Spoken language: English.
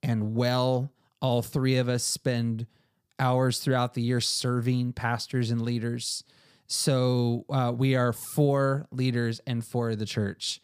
and well all three of us spend hours throughout the year serving pastors and leaders so uh, we are for leaders and for the church